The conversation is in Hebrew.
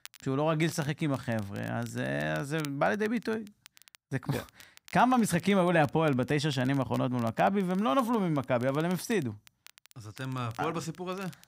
שהוא לא רגיל לשחק עם החבר'ה, אז, אז זה בא לידי ביטוי. זה כמו, yeah. כמה משחקים היו להפועל בתשע שנים האחרונות מול מכבי, והם לא נפלו ממכבי, אבל הם הפסידו. אז אתם הפועל בסיפור הזה?